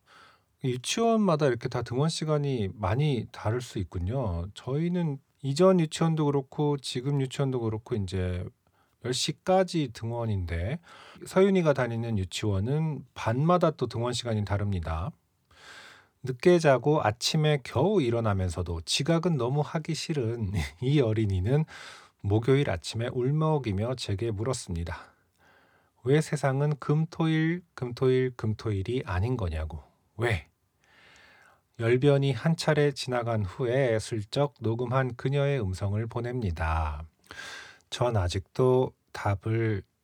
유치원마다 이렇게 다 등원 시간이 많이 다를 수 있군요. 저희는 이전 유치원도 그렇고 지금 유치원도 그렇고 이제 10시까지 등원인데 서윤이가 다니는 유치원은 반마다 또 등원 시간이 다릅니다. 늦게 자고 아침에 겨우 일어나면서도 지각은 너무 하기 싫은 이 어린이는 목요일 아침에 울먹이며 제게 물었습니다. 왜 세상은 금, 토, 일, 금, 토, 일, 금, 토, 일이 아닌 거냐고. 왜? 열변이 한 차례 지나간 후에 슬쩍 녹음한 그녀의 음성을 보냅니다. 전 아직도 답을